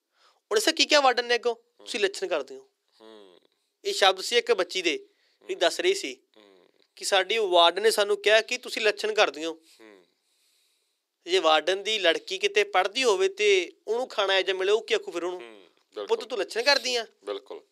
ਉਹਨੇ ਸਿੱਖਿਆ ਵਾਰਡਨ ਨੇ ਕਿ ਤੁਸੀਂ ਲੱਛਣ ਕਰਦੇ ਹੋ ਹੂੰ ਇਹ ਸ਼ਬਦ ਸੀ ਇੱਕ ਬੱਚੀ ਦੇ ਵੀ ਦੱਸ ਰਹੀ ਸੀ ਹੂੰ ਕਿ ਸਾਡੇ ਵਾਰਡਨ ਨੇ ਸਾਨੂੰ ਕਿਹਾ ਕਿ ਤੁਸੀਂ ਲੱਛਣ ਕਰਦੇ ਹੋ ਹੂੰ ਇਹ ਵਾਰਡਨ ਦੀ ਲੜਕੀ ਕਿਤੇ ਪੜਦੀ ਹੋਵੇ ਤੇ ਉਹਨੂੰ ਖਾਣਾ ਇਹ ਜਿਹਾ ਮਿਲੇ ਉਹ ਕਿ ਆਖੂ ਫਿਰ ਉਹਨੂੰ ਬੁੱਤ ਤੋ ਲੱਛਣ ਕਰਦੀਆਂ ਬਿਲਕੁਲ